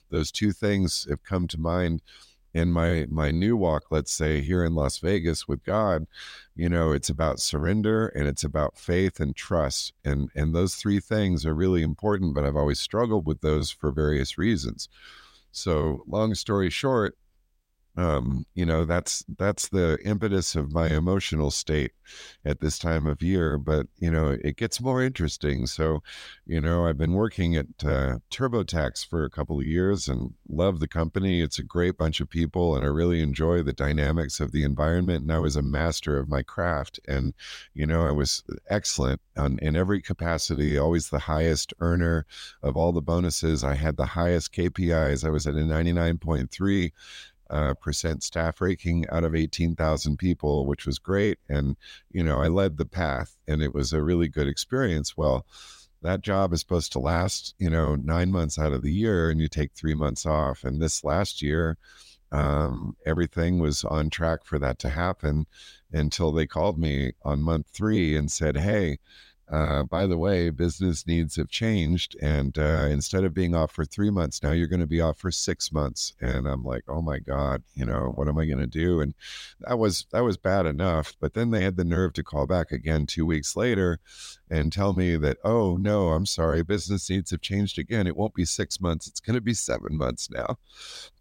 those two things have come to mind in my my new walk let's say here in las vegas with god you know it's about surrender and it's about faith and trust and and those three things are really important but i've always struggled with those for various reasons so long story short um, you know that's that's the impetus of my emotional state at this time of year. But you know it gets more interesting. So you know I've been working at uh, TurboTax for a couple of years and love the company. It's a great bunch of people, and I really enjoy the dynamics of the environment. And I was a master of my craft, and you know I was excellent on, in every capacity. Always the highest earner of all the bonuses. I had the highest KPIs. I was at a ninety nine point three. Uh, percent staff raking out of eighteen thousand people, which was great, and you know I led the path, and it was a really good experience. Well, that job is supposed to last, you know, nine months out of the year, and you take three months off. And this last year, um, everything was on track for that to happen until they called me on month three and said, "Hey." Uh, by the way, business needs have changed, and uh, instead of being off for three months, now you're going to be off for six months. And I'm like, oh my god, you know what am I going to do? And that was that was bad enough, but then they had the nerve to call back again two weeks later and tell me that, oh no, I'm sorry, business needs have changed again. It won't be six months; it's going to be seven months now.